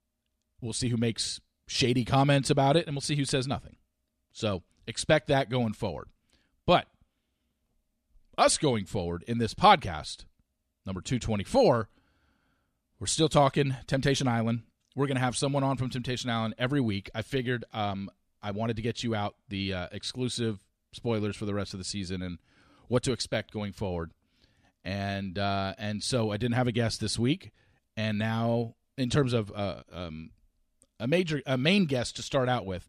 We'll see who makes shady comments about it. And we'll see who says nothing. So expect that going forward. But us going forward in this podcast, number 224. We're still talking Temptation Island. We're gonna have someone on from Temptation Island every week. I figured um, I wanted to get you out the uh, exclusive spoilers for the rest of the season and what to expect going forward. And uh, and so I didn't have a guest this week. And now, in terms of uh, um, a major, a main guest to start out with,